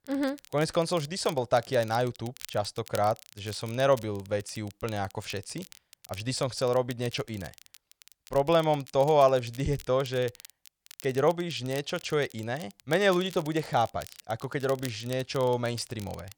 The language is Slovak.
Uh-huh. Konec koncov, vždy som bol taký aj na YouTube, častokrát, že som nerobil veci úplne ako všetci a vždy som chcel robiť niečo iné. Problémom toho ale vždy je to, že keď robíš niečo, čo je iné, menej ľudí to bude chápať, ako keď robíš niečo mainstreamové.